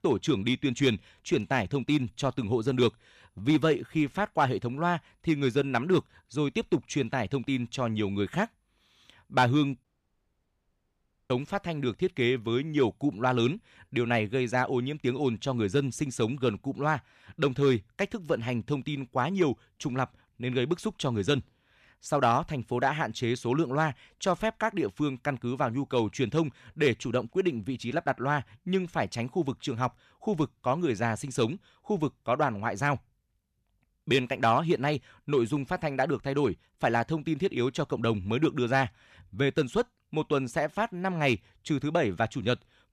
tổ trưởng đi tuyên truyền, truyền tải thông tin cho từng hộ dân được. Vì vậy, khi phát qua hệ thống loa thì người dân nắm được rồi tiếp tục truyền tải thông tin cho nhiều người khác. Bà Hương cũng thống phát thanh được thiết kế với nhiều cụm loa lớn, điều này gây ra ô nhiễm tiếng ồn cho người dân sinh sống gần cụm loa. Đồng thời, cách thức vận hành thông tin quá nhiều, trùng lặp nên gây bức xúc cho người dân. Sau đó, thành phố đã hạn chế số lượng loa, cho phép các địa phương căn cứ vào nhu cầu truyền thông để chủ động quyết định vị trí lắp đặt loa nhưng phải tránh khu vực trường học, khu vực có người già sinh sống, khu vực có đoàn ngoại giao. Bên cạnh đó, hiện nay, nội dung phát thanh đã được thay đổi, phải là thông tin thiết yếu cho cộng đồng mới được đưa ra. Về tần suất, một tuần sẽ phát 5 ngày, trừ thứ Bảy và Chủ nhật.